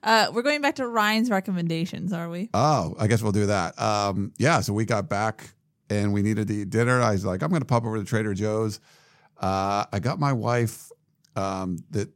Uh, we're going back to Ryan's recommendations, are we? Oh, I guess we'll do that. Um, yeah. So we got back and we needed to eat dinner. I was like, I'm going to pop over to Trader Joe's. Uh, I got my wife um, that,